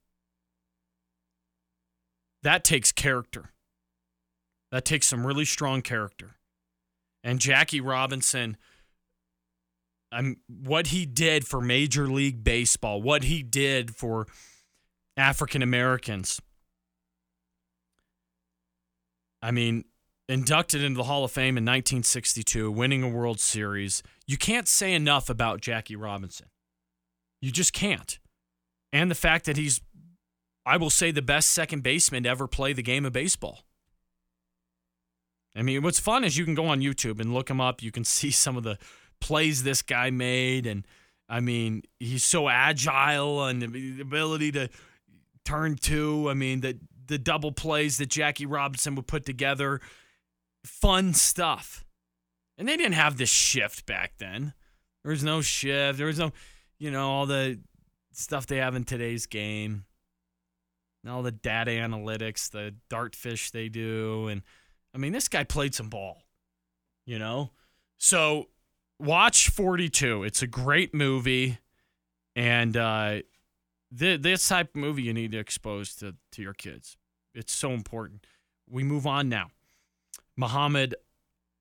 That takes character. That takes some really strong character. And Jackie Robinson, I'm what he did for major league baseball, what he did for African Americans. I mean, Inducted into the Hall of Fame in 1962, winning a World Series. You can't say enough about Jackie Robinson. You just can't. And the fact that he's, I will say, the best second baseman to ever play the game of baseball. I mean, what's fun is you can go on YouTube and look him up. You can see some of the plays this guy made, and I mean, he's so agile and the ability to turn two. I mean, the the double plays that Jackie Robinson would put together fun stuff and they didn't have this shift back then there was no shift there was no you know all the stuff they have in today's game and all the data analytics the dartfish they do and i mean this guy played some ball you know so watch 42 it's a great movie and uh this type of movie you need to expose to, to your kids it's so important we move on now Muhammad